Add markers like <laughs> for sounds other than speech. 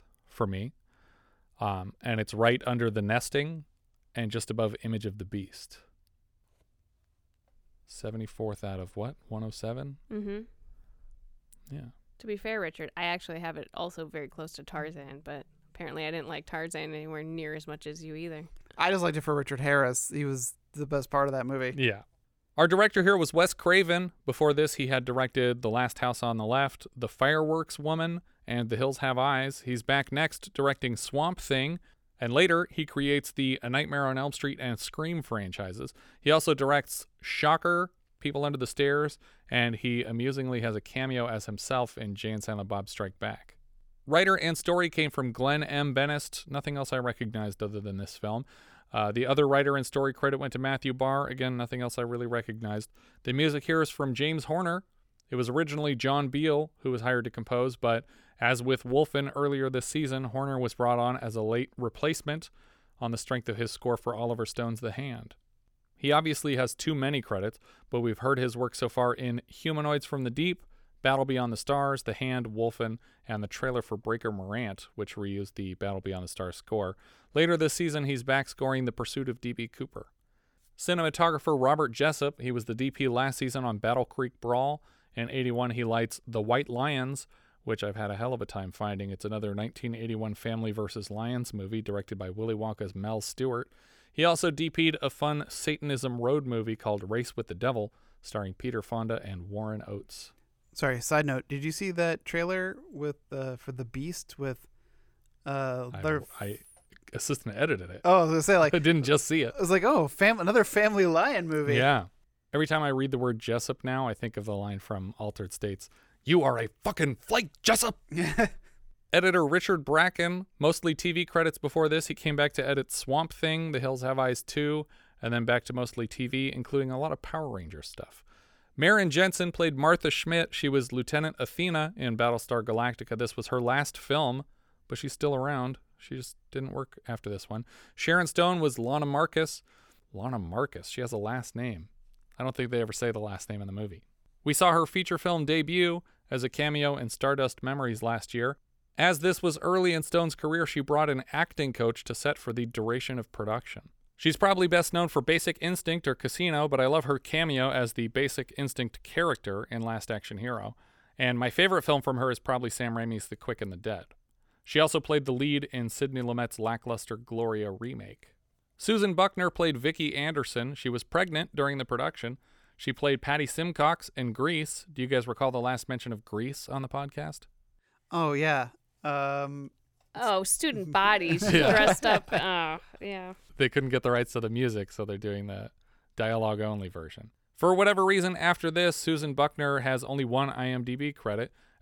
for me, um, and it's right under The Nesting. And just above Image of the Beast. 74th out of what? 107? Mm hmm. Yeah. To be fair, Richard, I actually have it also very close to Tarzan, but apparently I didn't like Tarzan anywhere near as much as you either. I just liked it for Richard Harris. He was the best part of that movie. Yeah. Our director here was Wes Craven. Before this, he had directed The Last House on the Left, The Fireworks Woman, and The Hills Have Eyes. He's back next directing Swamp Thing. And later, he creates the *A Nightmare on Elm Street* and *Scream* franchises. He also directs *Shocker*, *People Under the Stairs*, and he amusingly has a cameo as himself in *Jay and Silent Bob Strike Back*. Writer and story came from Glenn M. Benest. Nothing else I recognized other than this film. Uh, the other writer and story credit went to Matthew Barr. Again, nothing else I really recognized. The music here is from James Horner it was originally john beale, who was hired to compose, but as with wolfen earlier this season, horner was brought on as a late replacement on the strength of his score for oliver stone's the hand. he obviously has too many credits, but we've heard his work so far in humanoids from the deep, battle beyond the stars, the hand, wolfen, and the trailer for breaker morant, which reused the battle beyond the stars score. later this season, he's back scoring the pursuit of db cooper. cinematographer robert jessup, he was the dp last season on battle creek brawl, in eighty one, he lights the White Lions, which I've had a hell of a time finding. It's another nineteen eighty one family versus lions movie directed by Willy Wonka's Mel Stewart. He also DP'd a fun Satanism road movie called Race with the Devil, starring Peter Fonda and Warren Oates. Sorry, side note. Did you see that trailer with uh, for the Beast with? Uh, I, their f- I assistant edited it. Oh, I was gonna say like I didn't I was, just see it. It was like, oh, fam- another family lion movie. Yeah. Every time I read the word Jessup now, I think of the line from Altered States. You are a fucking flight, Jessup! <laughs> Editor Richard Bracken, mostly TV credits before this. He came back to edit Swamp Thing, The Hills Have Eyes 2, and then back to mostly TV, including a lot of Power Ranger stuff. Marin Jensen played Martha Schmidt. She was Lieutenant Athena in Battlestar Galactica. This was her last film, but she's still around. She just didn't work after this one. Sharon Stone was Lana Marcus. Lana Marcus, she has a last name i don't think they ever say the last name in the movie we saw her feature film debut as a cameo in stardust memories last year as this was early in stone's career she brought an acting coach to set for the duration of production she's probably best known for basic instinct or casino but i love her cameo as the basic instinct character in last action hero and my favorite film from her is probably sam raimi's the quick and the dead she also played the lead in sidney lumet's lackluster gloria remake Susan Buckner played Vicki Anderson. She was pregnant during the production. She played Patty Simcox in Grease. Do you guys recall the last mention of Grease on the podcast? Oh yeah. Um, oh, Student Bodies, <laughs> dressed <laughs> up. Oh, yeah. They couldn't get the rights to the music, so they're doing the dialogue only version. For whatever reason after this, Susan Buckner has only one IMDb credit